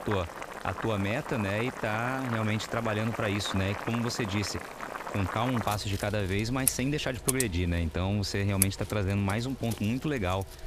tua a tua meta, né? E está realmente trabalhando para isso, né? E como você disse, com calma um passo de cada vez, mas sem deixar de progredir, né? Então você realmente está trazendo mais um ponto muito legal,